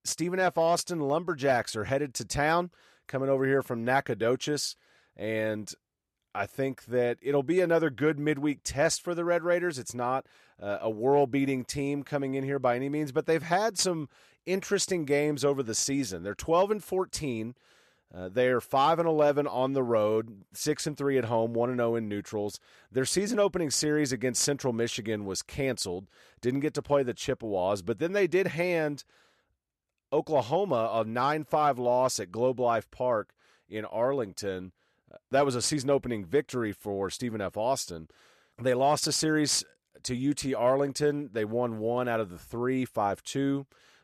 Stephen F. Austin Lumberjacks are headed to town, coming over here from Nacogdoches, and. I think that it'll be another good midweek test for the Red Raiders. It's not uh, a world beating team coming in here by any means, but they've had some interesting games over the season. They're 12 and 14. Uh, they're 5 and 11 on the road, 6 and 3 at home, 1 and 0 in neutrals. Their season opening series against Central Michigan was canceled. Didn't get to play the Chippewas, but then they did hand Oklahoma a 9 5 loss at Globe Life Park in Arlington. That was a season opening victory for Stephen F. Austin. They lost a series to UT Arlington. They won one out of the three, five, two,